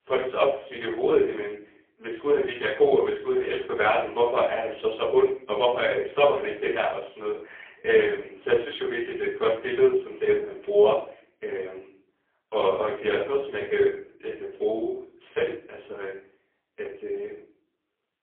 får det så ofte smidt i hovedet, men hvis Gud han virkelig er god, og hvis Gud han elsker verden, hvorfor er han så så ond, og hvorfor stopper han ikke det her, og sådan noget. Øhm, så jeg synes jo virkelig, det er et godt billede, som David han bruger. Øhm, og, og det er også noget, som jeg kan, jeg kan bruge selv. Altså, at